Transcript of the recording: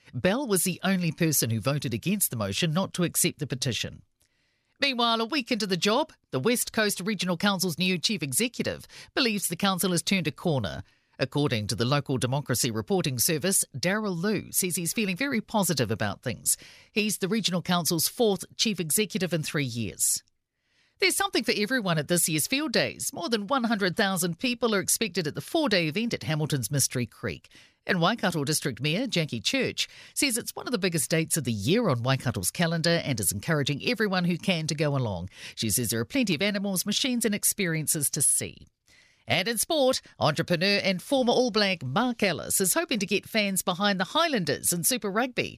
Bell was the only person who voted against the motion not to accept the petition. Meanwhile, a week into the job, the West Coast Regional Council's new Chief Executive believes the Council has turned a corner. According to the Local Democracy Reporting Service, Daryl Lou says he's feeling very positive about things. He's the Regional Council's fourth Chief Executive in three years. There's something for everyone at this year's Field Days. More than 100,000 people are expected at the four day event at Hamilton's Mystery Creek. And Waikato District Mayor Jackie Church says it's one of the biggest dates of the year on Waikato's calendar and is encouraging everyone who can to go along. She says there are plenty of animals, machines, and experiences to see. And in sport, entrepreneur and former All Black Mark Ellis is hoping to get fans behind the Highlanders in Super Rugby